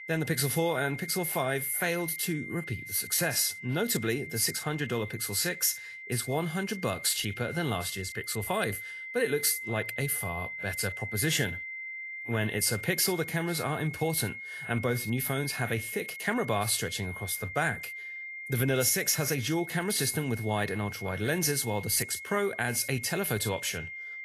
Then the Pixel 4 and Pixel 5 failed to repeat the success. Notably, the $600 Pixel 6 is $100 cheaper than last year's Pixel 5, but it looks like a far better proposition. When it's a Pixel, the cameras are important, and both new phones have a thick camera bar stretching across the back. The vanilla six has a dual camera system with wide and ultra wide lenses, while the six pro adds a telephoto option.